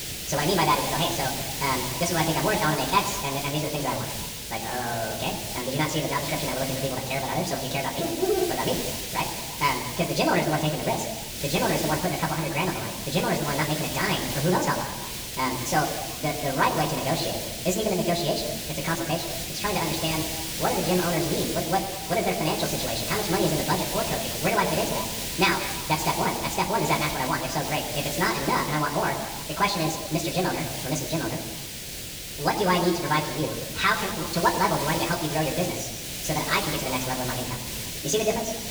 So what I mean by that is you go hey so um, this is what I think I'm worth. I want to make X and th- and these are the things that I want. It's like Oh, okay, um, did you not see in the job description that we're looking for people that care about others? So do you care about me? what about me? Right, because um, the gym owner is the one taking the risk. The gym owner is the one putting a couple hundred grand on the line. The gym owner is the one not making a dime for who knows how long. Um, mm-hmm. So, the the right way to negotiate isn't even a negotiation. It's a consultation. It's trying to understand what are the gym owner's needs. What what what is their financial situation? How much money is in the budget for coaching? Where do I fit into that? Now that's step one at step one does that match what i want if so great if it's not enough and i want more the question is mr gym owner or mrs gym owner what do i need to provide to you how can to what level do i need to help you grow your business so that i can get to the next level in my income you see the difference